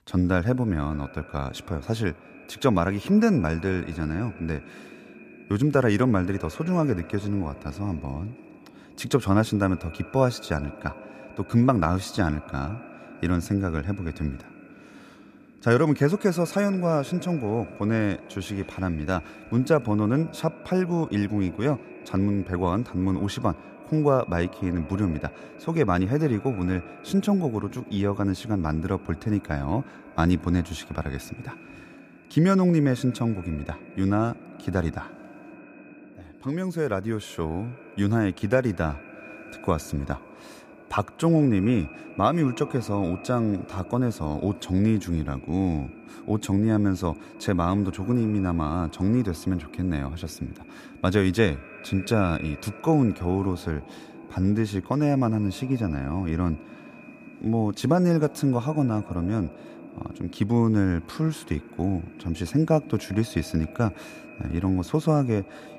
전달해보면 어떨까 싶어요. 사실, 직접 말하기 힘든 말들이잖아요. 근데 요즘 따라 이런 말들이 더 소중하게 느껴지는 것 같아서 한번 직접 전하신다면 더 기뻐하시지 않을까. 또 금방 나으시지 않을까. 이런 생각을 해보게 됩니다. 자, 여러분 계속해서 사연과 신청곡 보내주시기 바랍니다. 문자 번호는 샵8910이고요. 잔문 100원, 단문 50원, 콩과 마이키는 무료입니다. 소개 많이 해드리고 오늘 신청곡으로 쭉 이어가는 시간 만들어 볼 테니까요. 많이 보내주시기 바라겠습니다. 김현웅님의 신청곡입니다. 윤하 기다리다. 네, 박명수의 라디오쇼, 윤하의 기다리다. 듣고 왔습니다. 박종웅님이 마음이 울적해서 옷장 다 꺼내서 옷 정리 중이라고. 옷 정리하면서 제 마음도 조금 이나마 정리됐으면 좋겠네요. 하셨습니다. 맞아요. 이제 진짜 이 두꺼운 겨울 옷을 반드시 꺼내야만 하는 시기잖아요. 이런 뭐 집안일 같은 거 하거나 그러면 어, 좀, 기분을 풀 수도 있고, 잠시 생각도 줄일 수 있으니까, 네, 이런 거 소소하게